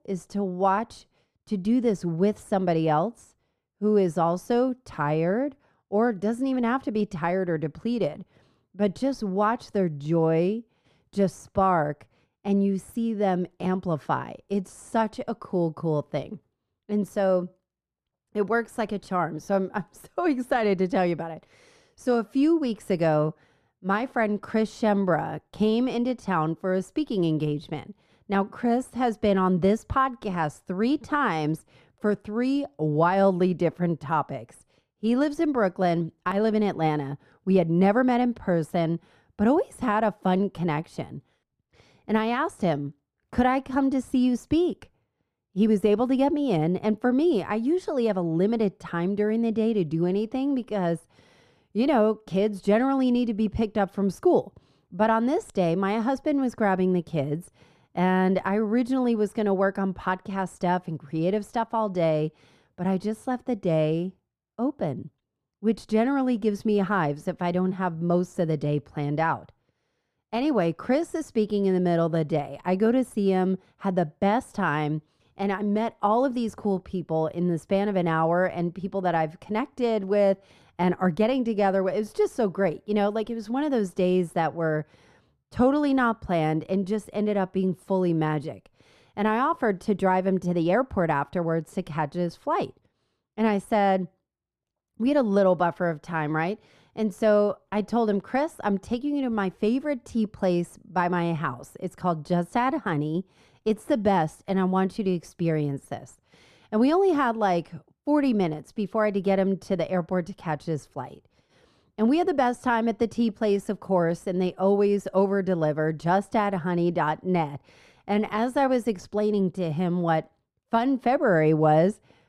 is to watch, to do this with somebody else who is also tired. Or doesn't even have to be tired or depleted, but just watch their joy just spark and you see them amplify. It's such a cool, cool thing. And so it works like a charm. So I'm, I'm so excited to tell you about it. So a few weeks ago, my friend Chris Shembra came into town for a speaking engagement. Now, Chris has been on this podcast three times for three wildly different topics. He lives in Brooklyn. I live in Atlanta. We had never met in person, but always had a fun connection. And I asked him, Could I come to see you speak? He was able to get me in. And for me, I usually have a limited time during the day to do anything because, you know, kids generally need to be picked up from school. But on this day, my husband was grabbing the kids. And I originally was going to work on podcast stuff and creative stuff all day, but I just left the day. Open, which generally gives me hives if I don't have most of the day planned out. Anyway, Chris is speaking in the middle of the day. I go to see him, had the best time, and I met all of these cool people in the span of an hour and people that I've connected with and are getting together. With. It was just so great. You know, like it was one of those days that were totally not planned and just ended up being fully magic. And I offered to drive him to the airport afterwards to catch his flight. And I said, we had a little buffer of time, right? And so I told him, Chris, I'm taking you to my favorite tea place by my house. It's called Just Add Honey. It's the best. And I want you to experience this. And we only had like 40 minutes before I had to get him to the airport to catch his flight. And we had the best time at the tea place, of course, and they always over deliver just And as I was explaining to him what fun February was.